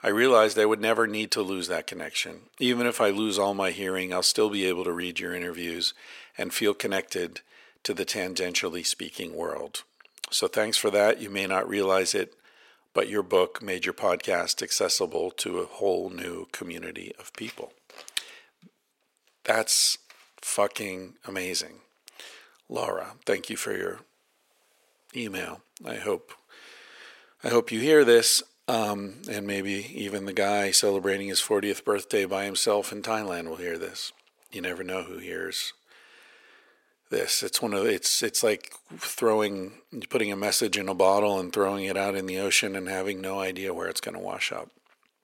I realized I would never need to lose that connection. Even if I lose all my hearing, I'll still be able to read your interviews and feel connected to the tangentially speaking world. So thanks for that. You may not realize it. But your book made your podcast accessible to a whole new community of people. That's fucking amazing, Laura. Thank you for your email. I hope, I hope you hear this, um, and maybe even the guy celebrating his 40th birthday by himself in Thailand will hear this. You never know who hears. This it's one of it's it's like throwing putting a message in a bottle and throwing it out in the ocean and having no idea where it's going to wash up.